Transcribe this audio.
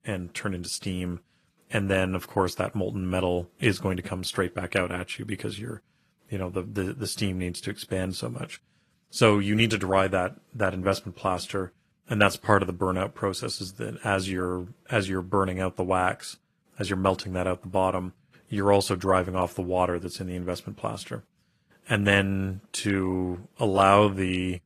and turn into steam and then of course that molten metal is going to come straight back out at you because you're you know, the, the, the steam needs to expand so much. So you need to dry that that investment plaster. And that's part of the burnout process is that as you're as you're burning out the wax, as you're melting that out the bottom, you're also driving off the water that's in the investment plaster. And then to allow the